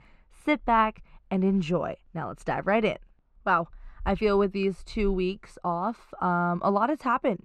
sit back and enjoy. Now, let's dive right in. Wow. I feel with these two weeks off, um, a lot has happened